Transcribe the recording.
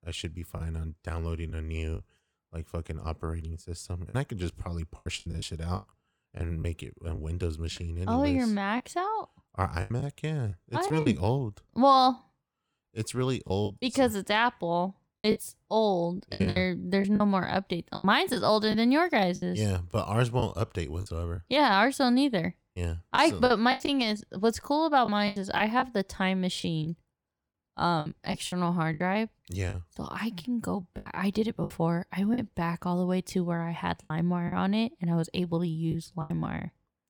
I should be fine on downloading a new, like fucking operating system, and I could just probably partition that shit out and make it a Windows machine. Oh, this. your Mac's out? Our iMac, yeah, it's I really didn't... old. Well, it's really old because so. it's Apple. It's old, and yeah. there there's no more updates. Well, mine's is older than your guys's. Yeah, but ours won't update whatsoever. Yeah, ours don't either. Yeah, I. So. But my thing is, what's cool about mine's is I have the Time Machine um external hard drive yeah so i can go back i did it before i went back all the way to where i had limewire on it and i was able to use limewire